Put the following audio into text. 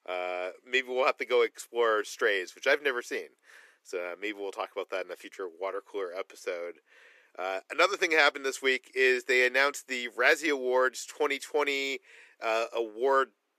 maybe we'll have to go explore Strays, which I've never seen. So maybe we'll talk about that in a future water cooler episode. Uh, another thing that happened this week is they announced the Razzie Awards 2020 uh award